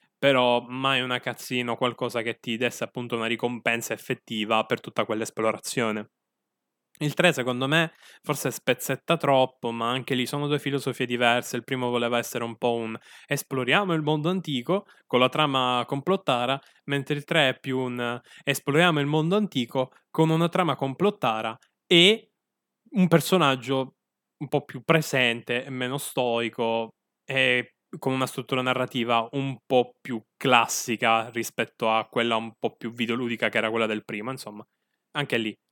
però, mai una cazzina o qualcosa che ti desse appunto una ricompensa effettiva per tutta quell'esplorazione. Il 3 secondo me forse spezzetta troppo, ma anche lì sono due filosofie diverse. Il primo voleva essere un po' un esploriamo il mondo antico con la trama complottara, mentre il 3 è più un esploriamo il mondo antico con una trama complottara e un personaggio un po' più presente, meno stoico e con una struttura narrativa un po' più classica rispetto a quella un po' più videoludica, che era quella del primo, insomma. Anche lì,